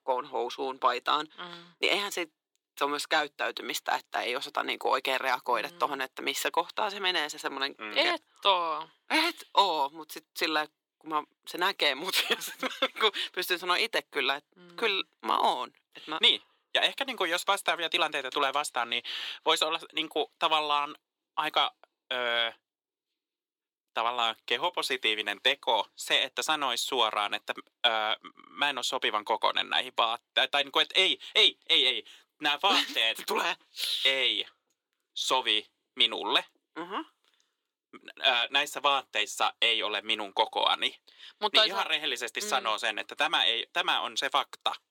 housuun, paitaan. Mm. Niin eihän se, se on myös käyttäytymistä, että ei osata niin oikein reagoida mm. tuohon, että missä kohtaa se menee se semmoinen. Mm, okay. et oo, oo mutta sillä kun mä, se näkee mut ja pystyn sanoa itse että mm. kyllä mä oon. Et niin, mä... ja ehkä niinku, jos vastaavia tilanteita tulee vastaan, niin voisi olla niinku, tavallaan aika öö, tavallaan kehopositiivinen teko se, että sanoisi suoraan, että öö, mä en ole sopivan kokonen näihin vaatteisiin. Tai niinku, että ei, ei, ei, ei, ei. nämä vaatteet tulee. ei sovi minulle. Uh-huh näissä vaatteissa ei ole minun kokoani, niin se... ihan rehellisesti mm-hmm. sanoo sen, että tämä, ei, tämä on se fakta,